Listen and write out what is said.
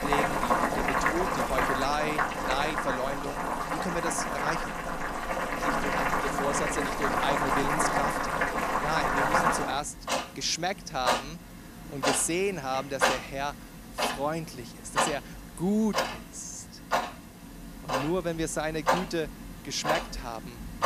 die, den Betrug, die Heuchelei, Neid, Verleumdung. Wie können wir das erreichen? Nicht durch gute Vorsätze, nicht durch eigene Willenskraft. Nein, wir müssen zuerst geschmeckt haben und gesehen haben, dass der Herr freundlich ist, dass er gut ist. Und nur wenn wir seine Güte geschmeckt haben,